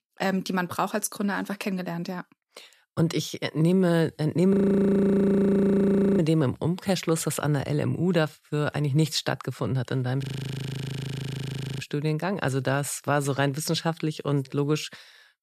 ähm, die man braucht als Gründer einfach kennengelernt, ja. Und ich entnehme, entnehme dem im Umkehrschluss, dass an der LMU dafür eigentlich nichts stattgefunden hat in deinem Studiengang. Also das war so rein wissenschaftlich und logisch.